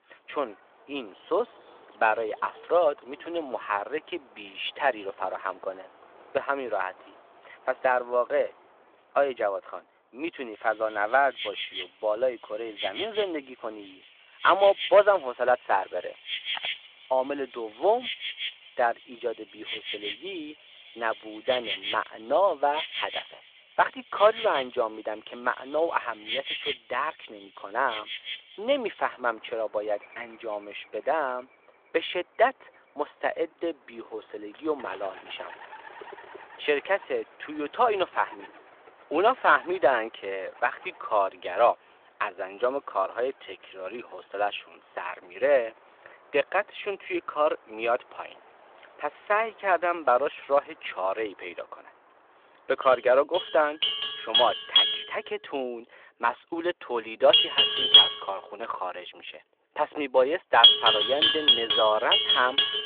چون این سس برای افراد میتونه محرک بیشتری رو فراهم کنه به همین راحتی پس در واقع آی جوادخان، میتونی فضا نورد باشی و بالای کره زمین زندگی کنی اما بازم حوصلت سر بره عامل دوم در ایجاد بی‌حوصلگی نبودن معنا و هدفه وقتی کاری رو انجام میدم که معنا و اهمیتش رو درک نمیکنم نمیفهمم چرا باید انجامش بدم به شدت مستعد بیحسلگی و ملال میشم. شرکت تویوتا اینو فهمید. اونا فهمیدن که وقتی کارگرا از انجام کارهای تکراری حوصلشون سر میره دقتشون توی کار میاد پایین. پس سعی کردم براش راه چاره ای پیدا کنن. به کارگرا گفتن شما تک تکتون مسئول تولیداتی هستین که از کارخونه خارج میشه پس میبایست در فرایند نظارت هم